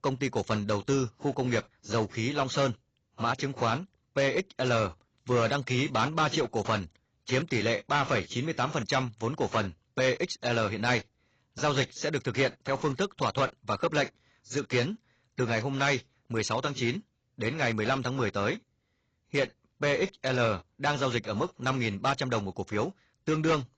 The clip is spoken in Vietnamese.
công ty cổ phần đầu tư khu công nghiệp Dầu khí Long Sơn, mã chứng khoán PXL vừa đăng ký bán 3 triệu cổ phần, chiếm tỷ lệ 3,98% vốn cổ phần. PXL hiện nay giao dịch sẽ được thực hiện theo phương thức thỏa thuận và khớp lệnh, dự kiến từ ngày hôm nay 16 tháng 9 đến ngày 15 tháng 10 tới. Hiện PXL đang giao dịch ở mức 5.300 đồng một cổ phiếu, tương đương